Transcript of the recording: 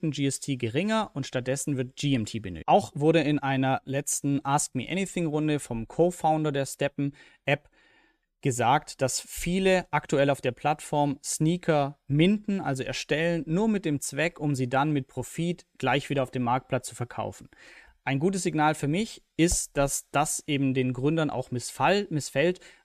GST geringer und stattdessen wird GMT benötigt. Auch wurde in einer letzten Ask Me Anything-Runde vom Co-Founder der Steppen-App gesagt, dass viele aktuell auf der Plattform Sneaker minden, also erstellen, nur mit dem Zweck, um sie dann mit Profit gleich wieder auf dem Marktplatz zu verkaufen. Ein gutes Signal für mich ist, dass das eben den Gründern auch missfall, missfällt,